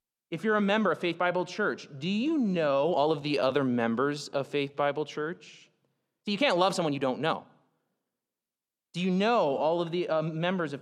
If you're a member of Faith Bible Church, do you know all of the other members of Faith Bible Church? See, you can't love someone you don't know. Do you know all of the uh, members of